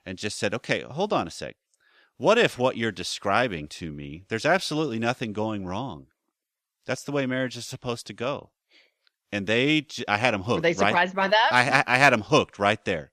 and just said, okay, hold on a sec what if what you're describing to me, there's absolutely nothing going wrong. That's the way marriage is supposed to go. And they, I had them hooked. Were they surprised right, by that? I, I had them hooked right there.